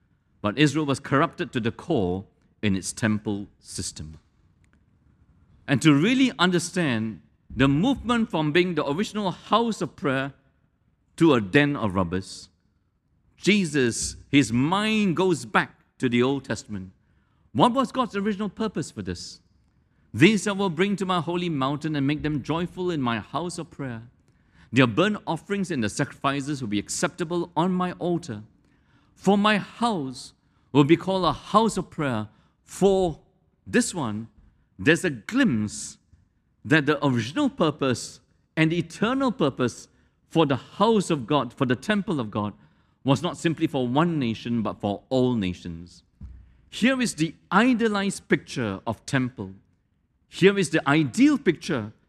but israel was corrupted to the core in its temple system and to really understand the movement from being the original house of prayer to a den of robbers jesus his mind goes back to the old testament what was god's original purpose for this these i will bring to my holy mountain and make them joyful in my house of prayer their burnt offerings and the sacrifices will be acceptable on my altar, for my house will be called a house of prayer. For this one, there's a glimpse that the original purpose and eternal purpose for the house of God, for the temple of God, was not simply for one nation but for all nations. Here is the idealized picture of temple. Here is the ideal picture